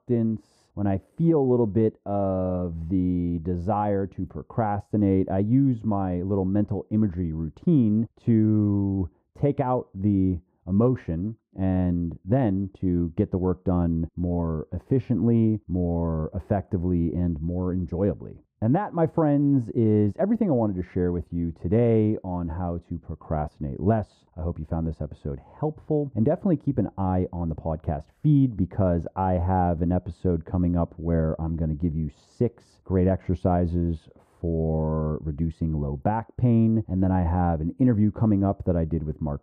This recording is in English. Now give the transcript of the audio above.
when I feel a little bit of the desire to procrastinate, I use my little mental imagery routine to take out the Emotion, and then to get the work done more efficiently, more effectively, and more enjoyably. And that, my friends, is everything I wanted to share with you today on how to procrastinate less. I hope you found this episode helpful and definitely keep an eye on the podcast feed because I have an episode coming up where I'm going to give you six great exercises for reducing low back pain. And then I have an interview coming up that I did with